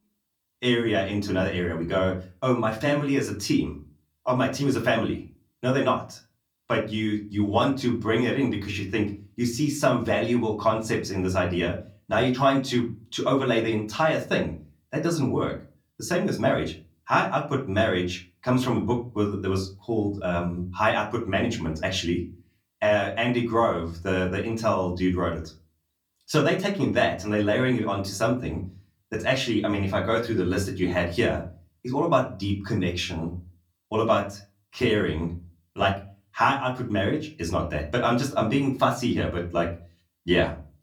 area into another area. We go, Oh, my family is a team. Oh, my team is a family. No, they're not. But you, you want to bring it in because you think you see some valuable concepts in this idea. Now you're trying to, to overlay the entire thing. That doesn't work. The same with marriage. High output marriage comes from a book that was called um, High Output Management, actually. Uh, Andy Grove, the, the Intel dude, wrote it so they're taking that and they're layering it onto something that's actually i mean if i go through the list that you had here it's all about deep connection all about caring like high output marriage is not that but i'm just i'm being fussy here but like yeah